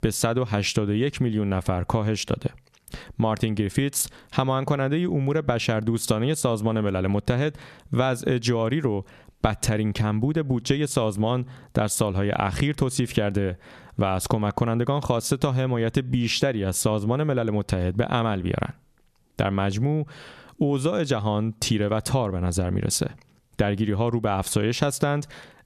به 181 میلیون نفر کاهش داده. مارتین گریفیتس همان کننده ای امور بشر دوستانه سازمان ملل متحد وضع جاری رو بدترین کمبود بودجه سازمان در سالهای اخیر توصیف کرده و از کمک کنندگان خواسته تا حمایت بیشتری از سازمان ملل متحد به عمل بیارن. در مجموع اوضاع جهان تیره و تار به نظر میرسه. درگیری ها رو به افزایش هستند،